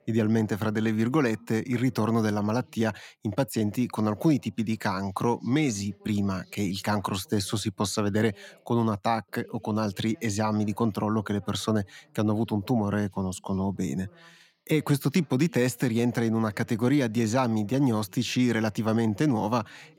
idealmente fra delle virgolette, il ritorno della malattia in pazienti con alcuni tipi di cancro mesi prima che il cancro stesso si possa vedere con un attacco o con altri esami di controllo che le persone che hanno avuto un tumore conoscono bene. E questo tipo di test rientra in una categoria di esami diagnostici relativamente nuova